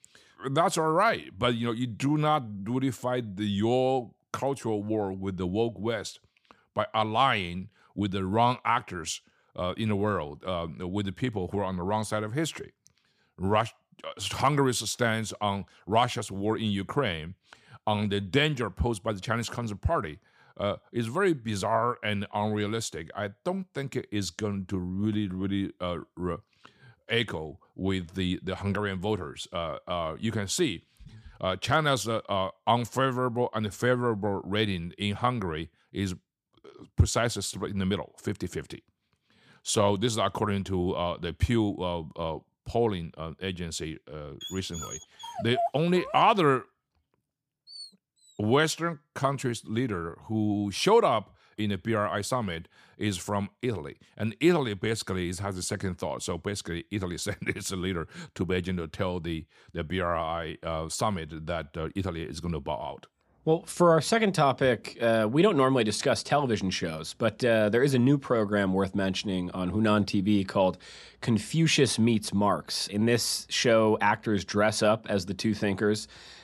that's all right, but you know, you do not duty fight your cultural war with the woke west by allying with the wrong actors uh, in the world, uh, with the people who are on the wrong side of history. Russia, Hungary's stance on Russia's war in Ukraine, on the danger posed by the Chinese Communist Party, uh, is very bizarre and unrealistic. I don't think it is going to really, really uh, re- echo with the, the Hungarian voters. Uh, uh, you can see uh, China's uh, uh, unfavorable and favorable rating in Hungary is precisely in the middle, 50 50. So, this is according to uh, the Pew. Uh, uh, Polling uh, agency uh, recently. The only other Western countries' leader who showed up in the BRI summit is from Italy. And Italy basically is, has a second thought. So basically, Italy sent its a leader to Beijing you know, to tell the, the BRI uh, summit that uh, Italy is going to bow out. Well, for our second topic, uh, we don't normally discuss television shows, but uh, there is a new program worth mentioning on Hunan TV called "Confucius Meets Marx." In this show, actors dress up as the two thinkers,